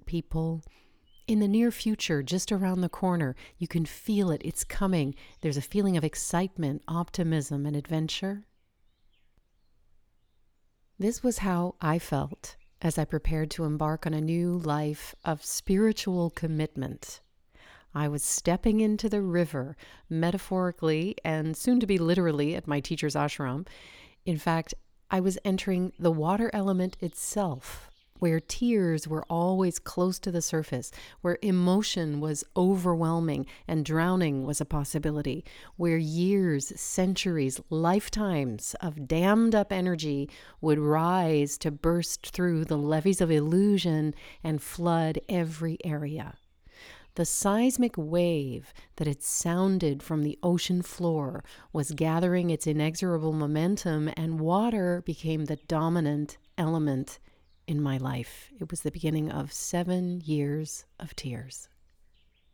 people. In the near future, just around the corner, you can feel it. It's coming. There's a feeling of excitement, optimism, and adventure. This was how I felt as I prepared to embark on a new life of spiritual commitment. I was stepping into the river, metaphorically and soon to be literally, at my teacher's ashram. In fact, I was entering the water element itself. Where tears were always close to the surface, where emotion was overwhelming and drowning was a possibility, where years, centuries, lifetimes of dammed up energy would rise to burst through the levees of illusion and flood every area. The seismic wave that had sounded from the ocean floor was gathering its inexorable momentum, and water became the dominant element in my life it was the beginning of 7 years of tears